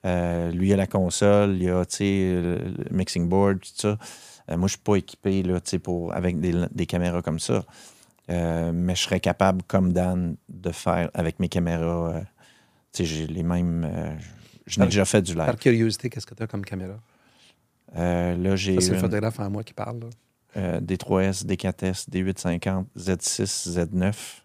Euh, lui il y a la console il y a le mixing board tout ça. Euh, moi je ne suis pas équipé là, pour, avec des, des caméras comme ça euh, mais je serais capable comme Dan de faire avec mes caméras euh, j'ai les mêmes euh, je n'ai déjà fait du live par curiosité qu'est-ce que tu as comme caméra euh, c'est le photographe à moi qui parle euh, D3S, D4S D850, Z6, Z9